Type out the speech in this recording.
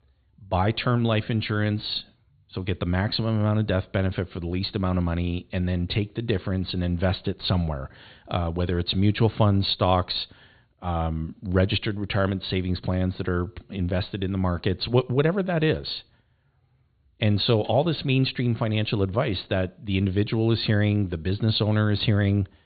buy term life insurance. So, get the maximum amount of death benefit for the least amount of money, and then take the difference and invest it somewhere, uh, whether it's mutual funds, stocks, um, registered retirement savings plans that are invested in the markets, wh- whatever that is. And so, all this mainstream financial advice that the individual is hearing, the business owner is hearing,